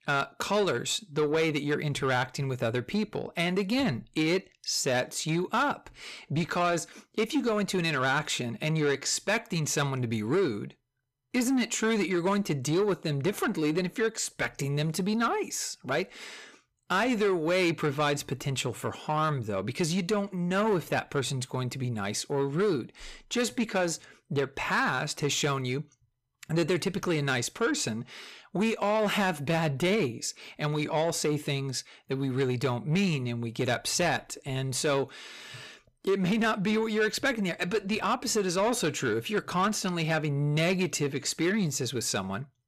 uh, colors the way that you're interacting with other people. And again, it sets you up because if you go into an interaction and you're expecting someone to be rude, isn't it true that you're going to deal with them differently than if you're expecting them to be nice, right? Either way provides potential for harm, though, because you don't know if that person's going to be nice or rude. Just because their past has shown you that they're typically a nice person, we all have bad days and we all say things that we really don't mean and we get upset. And so, it may not be what you're expecting there, but the opposite is also true. If you're constantly having negative experiences with someone,